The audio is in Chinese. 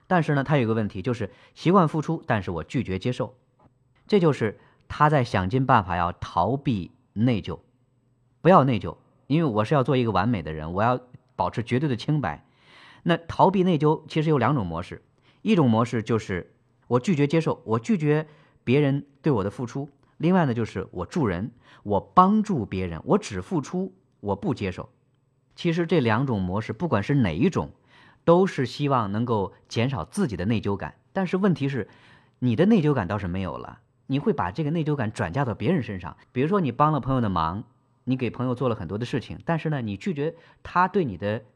但是呢，她有一个问题，就是习惯付出，但是我拒绝接受。这就是他在想尽办法要逃避内疚，不要内疚，因为我是要做一个完美的人，我要保持绝对的清白。那逃避内疚其实有两种模式，一种模式就是我拒绝接受，我拒绝别人对我的付出；另外呢，就是我助人，我帮助别人，我只付出，我不接受。其实这两种模式，不管是哪一种，都是希望能够减少自己的内疚感。但是问题是，你的内疚感倒是没有了。你会把这个内疚感转嫁到别人身上，比如说你帮了朋友的忙，你给朋友做了很多的事情，但是呢，你拒绝他对你的